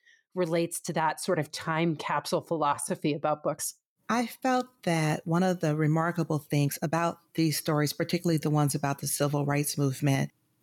relates to that sort of time capsule philosophy about books? I felt that one of the remarkable things about these stories, particularly the ones about the civil rights movement,